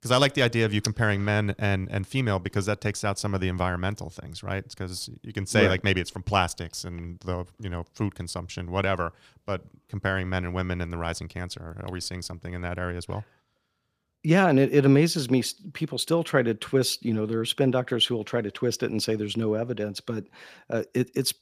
i like the idea of you comparing men and, and female because that takes out some of the environmental things right because you can say right. like maybe it's from plastics and the you know food consumption whatever but comparing men and women and the rising cancer are we seeing something in that area as well yeah, and it, it amazes me. People still try to twist, you know, there are spin doctors who will try to twist it and say there's no evidence, but uh, it, it's